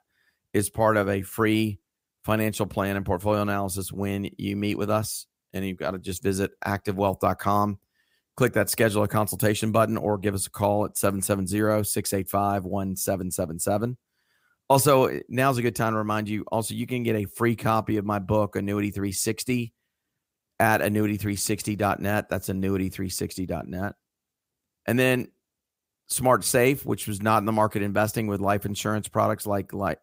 is part of a free financial plan and portfolio analysis when you meet with us and you've got to just visit activewealth.com. Click that schedule a consultation button or give us a call at 770 685 1777. Also, now's a good time to remind you Also, you can get a free copy of my book, Annuity 360, at annuity360.net. That's annuity360.net. And then Smart Safe, which was not in the market investing with life insurance products like, like